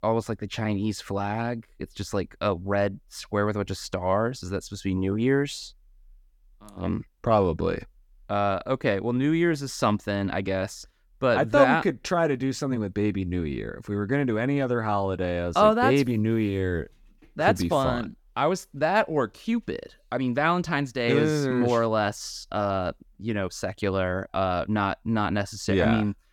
almost like the Chinese flag, it's just like a red square with a bunch of stars. Is that supposed to be New Year's? Um, probably. Uh, okay, well, New Year's is something, I guess, but I thought that... we could try to do something with baby New Year if we were going to do any other holiday as oh, like, baby New Year, that's be fun. fun. I was that or Cupid. I mean, Valentine's Day no, is no, no, no. more or less, uh, you know, secular. Uh, not not necessary. Yeah. I mean, it's...